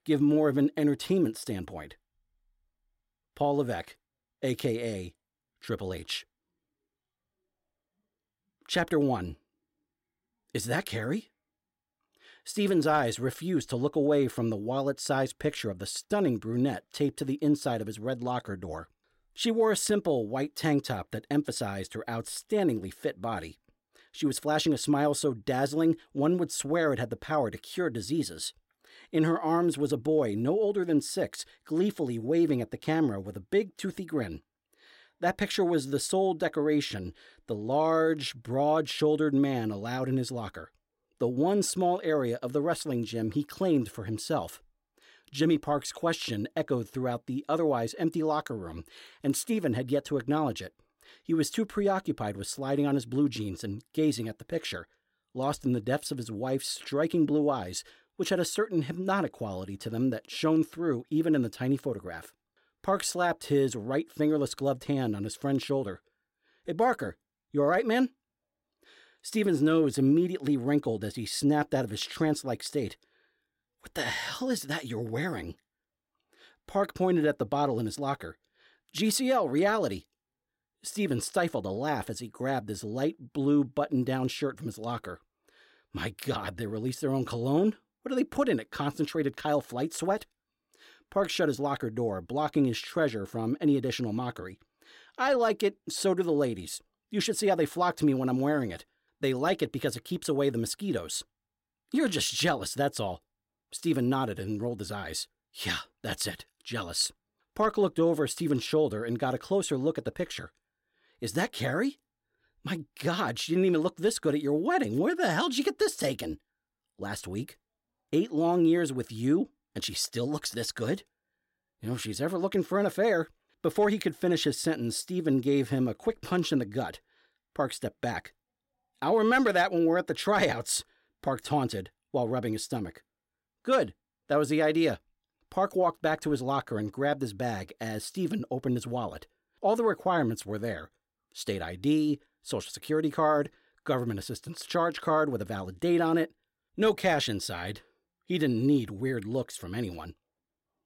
Give more of an entertainment standpoint. Paul Levesque, aka Triple H. Chapter 1 Is that Carrie? Stephen's eyes refused to look away from the wallet sized picture of the stunning brunette taped to the inside of his red locker door. She wore a simple white tank top that emphasized her outstandingly fit body. She was flashing a smile so dazzling one would swear it had the power to cure diseases. In her arms was a boy no older than six gleefully waving at the camera with a big toothy grin. That picture was the sole decoration the large broad shouldered man allowed in his locker, the one small area of the wrestling gym he claimed for himself. Jimmy Park's question echoed throughout the otherwise empty locker room, and Stephen had yet to acknowledge it. He was too preoccupied with sliding on his blue jeans and gazing at the picture lost in the depths of his wife's striking blue eyes. Which had a certain hypnotic quality to them that shone through even in the tiny photograph. Park slapped his right fingerless gloved hand on his friend's shoulder. Hey, Barker, you all right, man? Steven's nose immediately wrinkled as he snapped out of his trance like state. What the hell is that you're wearing? Park pointed at the bottle in his locker. GCL, reality. Stephen stifled a laugh as he grabbed his light blue button down shirt from his locker. My God, they released their own cologne? What do they put in it? Concentrated Kyle Flight sweat? Park shut his locker door, blocking his treasure from any additional mockery. I like it, so do the ladies. You should see how they flock to me when I'm wearing it. They like it because it keeps away the mosquitoes. You're just jealous, that's all. Stephen nodded and rolled his eyes. Yeah, that's it. Jealous. Park looked over Stephen's shoulder and got a closer look at the picture. Is that Carrie? My God, she didn't even look this good at your wedding. Where the hell did you get this taken? Last week. Eight long years with you, and she still looks this good. You know if she's ever looking for an affair. Before he could finish his sentence, Stephen gave him a quick punch in the gut. Park stepped back. I'll remember that when we're at the tryouts. Park taunted while rubbing his stomach. Good, that was the idea. Park walked back to his locker and grabbed his bag as Stephen opened his wallet. All the requirements were there: state ID, social security card, government assistance charge card with a valid date on it. No cash inside. He didn't need weird looks from anyone.